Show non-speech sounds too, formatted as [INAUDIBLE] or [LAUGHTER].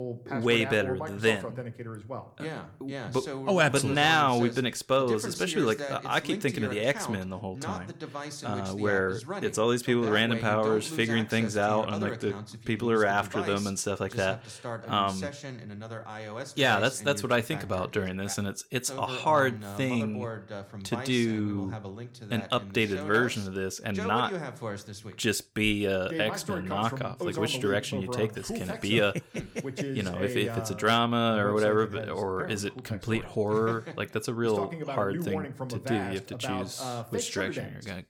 way better then, uh, but oh, absolutely. But now we've been exposed, especially like uh, I keep thinking of the X Men the whole time, uh, where it's all these people with random powers figuring things out and like the. People are after them and stuff like that. Um, yeah, that's that's what I think about during this, and it's it's a hard thing to do an updated version of this and not just be x Men knockoff. Like, which direction you take this? Can it be a [LAUGHS] you know if, if it's a drama or whatever? But, or is it complete horror? Like, that's a real hard thing to do. You have to choose which direction you're